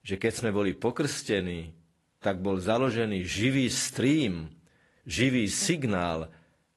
že keď sme boli pokrstení, tak bol založený živý stream, živý signál